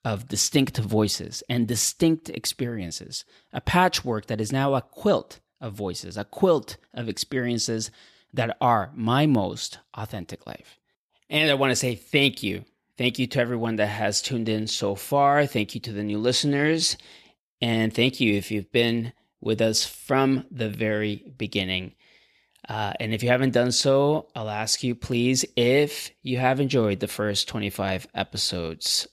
of distinct voices and distinct experiences, a patchwork that is now a quilt of voices, a quilt of experiences that are my most authentic life. And I wanna say thank you. Thank you to everyone that has tuned in so far. Thank you to the new listeners. And thank you if you've been with us from the very beginning. Uh, and if you haven't done so, I'll ask you, please, if you have enjoyed the first 25 episodes